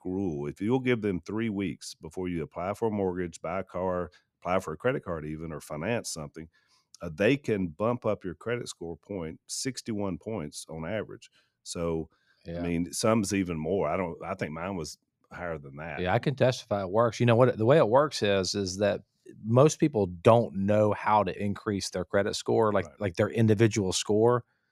rule if you'll give them three weeks before you apply for a mortgage buy a car apply for a credit card even or finance something uh, they can bump up your credit score point 61 points on average so yeah. i mean some's even more i don't i think mine was higher than that yeah i can testify it works you know what the way it works is is that most people don't know how to increase their credit score like right. like their individual score